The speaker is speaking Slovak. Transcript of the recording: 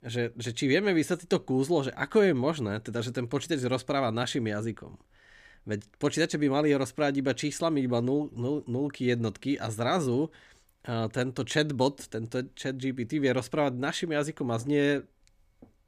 Že, že či vieme vysvetliť to kúzlo, že ako je možné, teda, že ten počítač rozpráva našim jazykom. Veď počítače by mali rozprávať iba číslami, iba nul, nul, nulky, jednotky a zrazu uh, tento chatbot, tento chat GPT vie rozprávať našim jazykom a znie